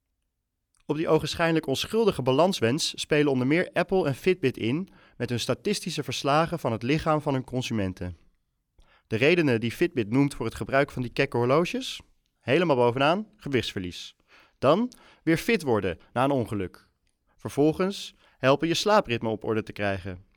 Op die ogenschijnlijk onschuldige balanswens spelen onder meer Apple en Fitbit in met hun statistische verslagen van het lichaam van hun consumenten. De redenen die Fitbit noemt voor het gebruik van die kekke horloges, helemaal bovenaan, gewichtsverlies. Dan weer fit worden na een ongeluk. Vervolgens helpen je slaapritme op orde te krijgen.